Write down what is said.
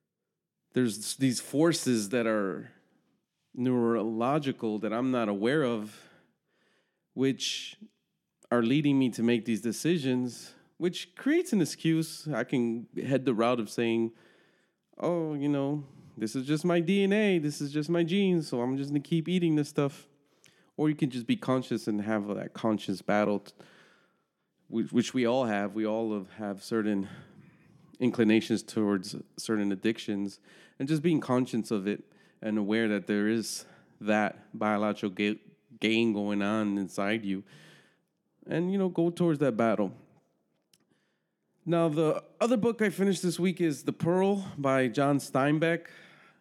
There's these forces that are neurological that I'm not aware of, which are leading me to make these decisions, which creates an excuse. I can head the route of saying, Oh, you know, this is just my DNA, this is just my genes, so I'm just gonna keep eating this stuff. Or you can just be conscious and have that conscious battle. T- which we all have we all have certain inclinations towards certain addictions and just being conscious of it and aware that there is that biological gain going on inside you and you know go towards that battle now the other book i finished this week is the pearl by john steinbeck